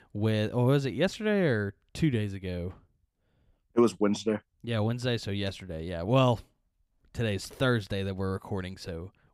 with or was it yesterday or? Two days ago. It was Wednesday. Yeah, Wednesday. So, yesterday. Yeah. Well, today's Thursday that we're recording. So,